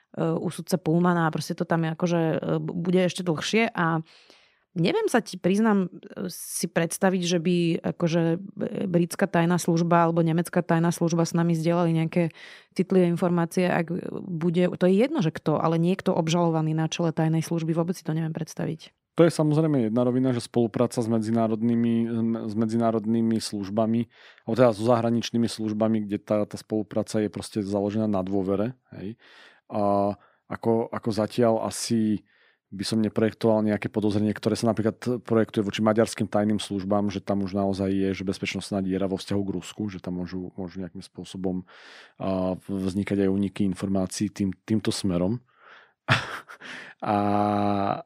u sudce Pullmana a proste to tam akože bude ešte dlhšie a neviem sa ti priznám si predstaviť, že by akože britská tajná služba alebo nemecká tajná služba s nami zdieľali nejaké citlivé informácie ak bude, to je jedno, že kto ale niekto obžalovaný na čele tajnej služby vôbec si to neviem predstaviť to je samozrejme jedna rovina, že spolupráca s medzinárodnými, s medzinárodnými službami, alebo teda s zahraničnými službami, kde tá, tá spolupráca je proste založená na dôvere. Hej. A ako, ako zatiaľ asi by som neprojektoval nejaké podozrenie, ktoré sa napríklad projektuje voči maďarským tajným službám, že tam už naozaj je, že bezpečnosť diera vo vzťahu k Rusku, že tam môžu, môžu nejakým spôsobom vznikať aj uniky informácií tým, týmto smerom. A,